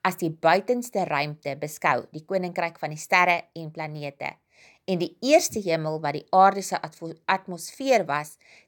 as die buitenste ruimte beskou, die koninkryk van die sterre en planete. En die eerste hemel wat die aarde se atmosfeer was,